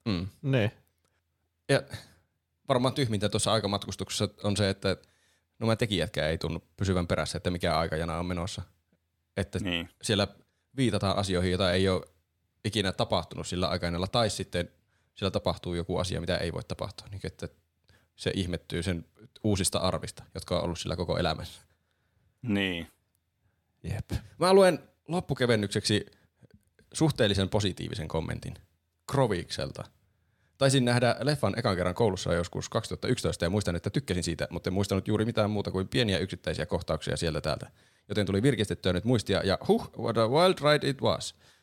Mm. – Niin. – Ja varmaan tyhmintä tuossa aikamatkustuksessa on se, että nuo tekijätkään ei tunnu pysyvän perässä, että mikä aikajana on menossa. Että niin. siellä viitataan asioihin, joita ei ole ikinä tapahtunut sillä aikajanalla, tai sitten siellä tapahtuu joku asia, mitä ei voi tapahtua. Niin, että Se ihmettyy sen uusista arvista, jotka on ollut sillä koko elämässä. – Niin. – Jep. Mä luen loppukevennykseksi Suhteellisen positiivisen kommentin. Krovikselta. Taisin nähdä leffan ekan kerran koulussa joskus 2011 ja muistan, että tykkäsin siitä, mutta en muistanut juuri mitään muuta kuin pieniä yksittäisiä kohtauksia sieltä täältä. Joten tuli virkistettyä nyt muistia ja huh, what a wild ride it was.